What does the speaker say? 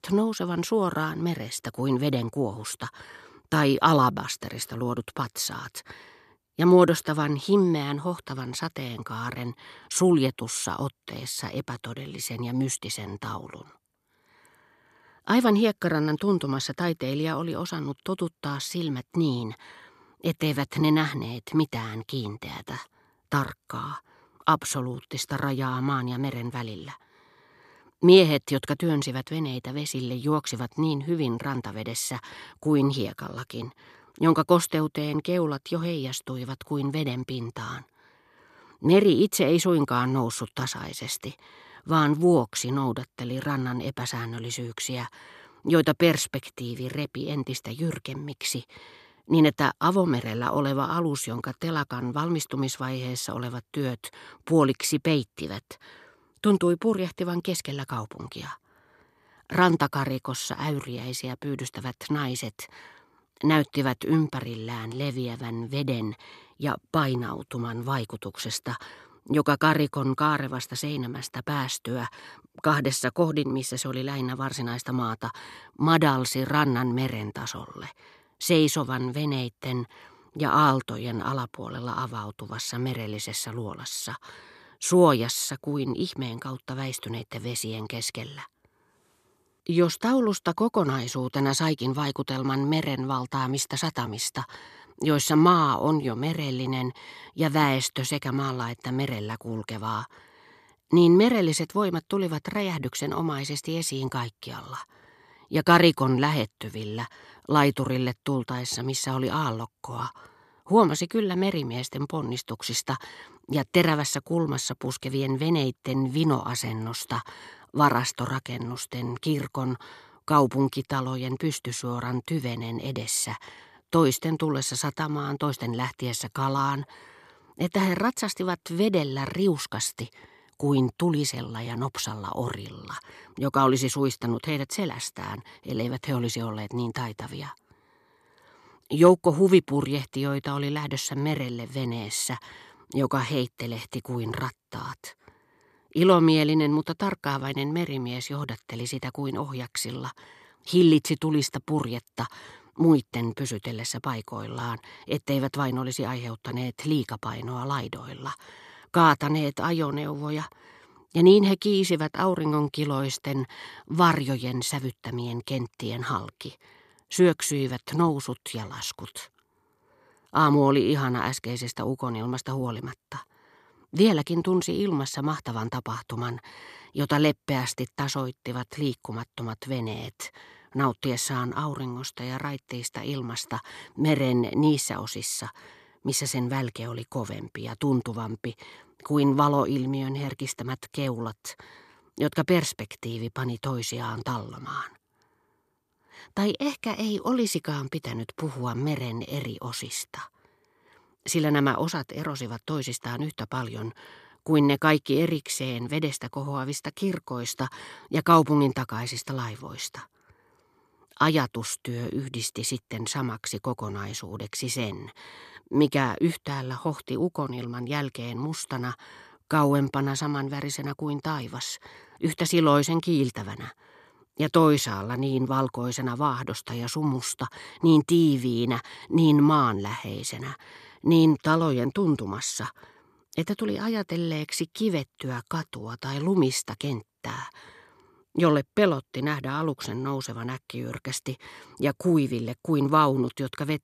nousevan suoraan merestä kuin veden kuohusta tai alabasterista luodut patsaat ja muodostavan himmeän hohtavan sateenkaaren suljetussa otteessa epätodellisen ja mystisen taulun. Aivan hiekkarannan tuntumassa taiteilija oli osannut totuttaa silmät niin, etteivät ne nähneet mitään kiinteätä, tarkkaa absoluuttista rajaa maan ja meren välillä. Miehet, jotka työnsivät veneitä vesille, juoksivat niin hyvin rantavedessä kuin hiekallakin, jonka kosteuteen keulat jo heijastuivat kuin veden pintaan. Meri itse ei suinkaan noussut tasaisesti, vaan vuoksi noudatteli rannan epäsäännöllisyyksiä, joita perspektiivi repi entistä jyrkemmiksi, niin, että avomerellä oleva alus, jonka telakan valmistumisvaiheessa olevat työt puoliksi peittivät, tuntui purjehtivan keskellä kaupunkia. Rantakarikossa äyriäisiä pyydystävät naiset näyttivät ympärillään leviävän veden ja painautuman vaikutuksesta, joka karikon kaarevasta seinämästä päästyä kahdessa kohdin, missä se oli lähinnä varsinaista maata, madalsi rannan merentasolle seisovan veneitten ja aaltojen alapuolella avautuvassa merellisessä luolassa, suojassa kuin ihmeen kautta väistyneiden vesien keskellä. Jos taulusta kokonaisuutena saikin vaikutelman meren valtaamista satamista, joissa maa on jo merellinen ja väestö sekä maalla että merellä kulkevaa, niin merelliset voimat tulivat omaisesti esiin kaikkialla ja karikon lähettyvillä laiturille tultaessa, missä oli aallokkoa, huomasi kyllä merimiesten ponnistuksista ja terävässä kulmassa puskevien veneiden vinoasennosta, varastorakennusten, kirkon, kaupunkitalojen pystysuoran tyvenen edessä, toisten tullessa satamaan, toisten lähtiessä kalaan, että he ratsastivat vedellä riuskasti, kuin tulisella ja nopsalla orilla, joka olisi suistanut heidät selästään, elleivät he olisi olleet niin taitavia. Joukko huvipurjehtijoita oli lähdössä merelle veneessä, joka heittelehti kuin rattaat. Ilomielinen, mutta tarkaavainen merimies johdatteli sitä kuin ohjaksilla, hillitsi tulista purjetta muiden pysytellessä paikoillaan, etteivät vain olisi aiheuttaneet liikapainoa laidoilla. Kaataneet ajoneuvoja, ja niin he kiisivät auringonkiloisten varjojen sävyttämien kenttien halki, syöksyivät nousut ja laskut. Aamu oli ihana äskeisestä Ukonilmasta huolimatta. Vieläkin tunsi ilmassa mahtavan tapahtuman, jota leppeästi tasoittivat liikkumattomat veneet, nauttiessaan auringosta ja raitteista ilmasta meren niissä osissa missä sen väke oli kovempi ja tuntuvampi kuin valoilmiön herkistämät keulat, jotka perspektiivi pani toisiaan tallomaan. Tai ehkä ei olisikaan pitänyt puhua meren eri osista, sillä nämä osat erosivat toisistaan yhtä paljon kuin ne kaikki erikseen vedestä kohoavista kirkoista ja kaupungin takaisista laivoista ajatustyö yhdisti sitten samaksi kokonaisuudeksi sen, mikä yhtäällä hohti ukonilman jälkeen mustana, kauempana samanvärisenä kuin taivas, yhtä siloisen kiiltävänä. Ja toisaalla niin valkoisena vahdosta ja sumusta, niin tiiviinä, niin maanläheisenä, niin talojen tuntumassa, että tuli ajatelleeksi kivettyä katua tai lumista kenttää jolle pelotti nähdä aluksen nousevan äkkiyrkästi ja kuiville kuin vaunut, jotka